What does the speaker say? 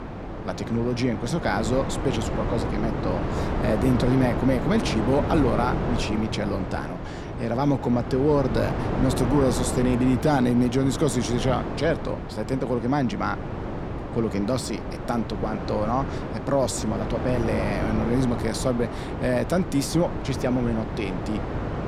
la tecnologia in questo caso, specie su qualcosa che metto eh, dentro di me come, come il cibo, allora mi cimi c'è lontano. Eravamo con Matteo Ward, il nostro guru della sostenibilità, nei, nei giorni scorsi ci diceva, certo, stai attento a quello che mangi ma... Quello che indossi è tanto quanto no? è prossimo alla tua pelle, è un organismo che assorbe eh, tantissimo. Ci stiamo meno attenti,